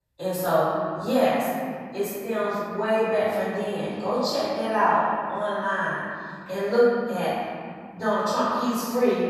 And so, yes, it stems way back from then. Go check that out online and look at Donald Trump. He's free,